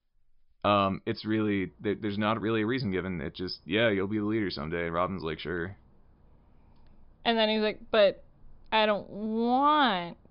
Um, it's really, there's not really a reason given. It just, yeah, you'll be the leader someday. Robin's like, Sure. And then he's like, But. I don't